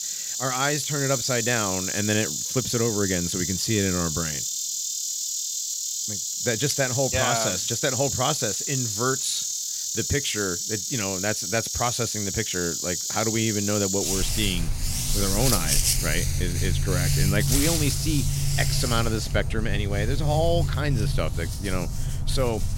our eyes turn it upside down, and then it flips it over again, so we can see it in our brain like that just that whole yeah. process, just that whole process inverts the picture that you know that's that's processing the picture, like how do we even know that what we're seeing? with our own eyes, right. Is, is correct. And like we only see X amount of the spectrum anyway, there's all kinds of stuff that, you know, so,